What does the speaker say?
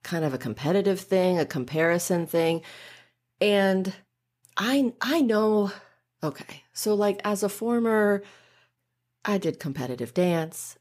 kind of a competitive thing, a comparison thing. And I I know Okay, so like as a former, I did competitive dance,